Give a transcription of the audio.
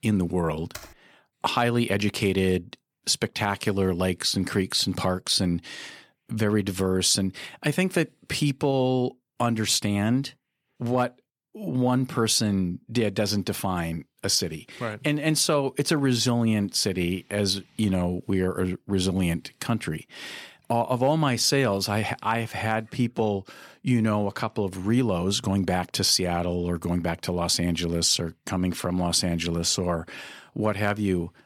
in the world. Highly educated, spectacular lakes and creeks and parks and very diverse and I think that people understand what one person doesn't define a city, right. and and so it's a resilient city. As you know, we are a resilient country. Uh, of all my sales, I I have had people, you know, a couple of relos going back to Seattle or going back to Los Angeles or coming from Los Angeles or what have you,